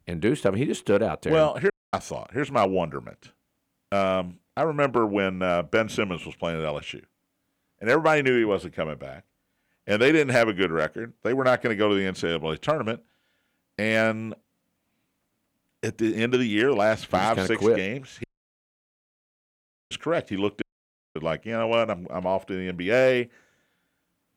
and do stuff. I mean, he just stood out there. Well, here's my thought. Here's my wonderment. Um, I remember when uh, Ben Simmons was playing at LSU, and everybody knew he wasn't coming back and they didn't have a good record. they were not going to go to the NCAA tournament. and at the end of the year, last five, six quit. games, he is correct, he looked disinterested. like, you know what? I'm, I'm off to the nba.